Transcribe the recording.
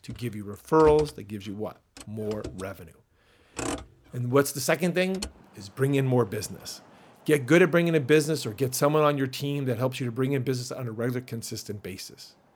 to give you referrals that gives you what? More revenue. And what's the second thing? Is bring in more business. Get good at bringing in business, or get someone on your team that helps you to bring in business on a regular, consistent basis.